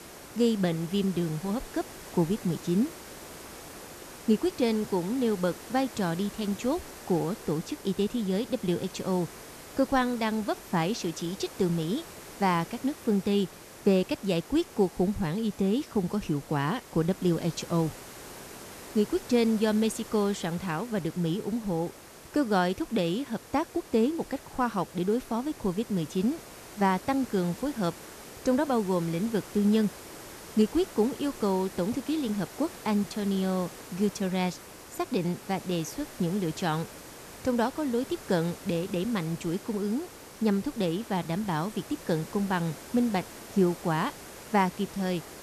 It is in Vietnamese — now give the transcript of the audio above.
gây bệnh viêm đường hô hấp cấp COVID-19. Nghị quyết trên cũng nêu bật vai trò đi then chốt của Tổ chức Y tế Thế giới WHO, cơ quan đang vấp phải sự chỉ trích từ Mỹ và các nước phương Tây về cách giải quyết cuộc khủng hoảng y tế không có hiệu quả của WHO. Nghị quyết trên do Mexico soạn thảo và được Mỹ ủng hộ, kêu gọi thúc đẩy hợp tác quốc tế một cách khoa học để đối phó với COVID-19 và tăng cường phối hợp, trong đó bao gồm lĩnh vực tư nhân. Nghị quyết cũng yêu cầu Tổng thư ký Liên hợp quốc Antonio Guterres xác định và đề xuất những lựa chọn, trong đó có lối tiếp cận để đẩy mạnh chuỗi cung ứng nhằm thúc đẩy và đảm bảo việc tiếp cận công bằng, minh bạch hiệu quả và kịp thời,